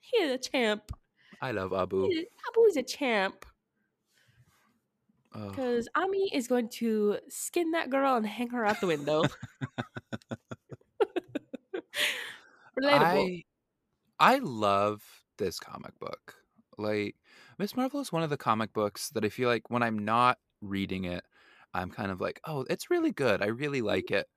He's a champ. I love Abu. Is, Abu is a champ because oh. Ami is going to skin that girl and hang her out the window. Relatable. I, I love this comic book. Like Miss Marvel is one of the comic books that I feel like when I'm not. Reading it, I'm kind of like, oh, it's really good. I really like it.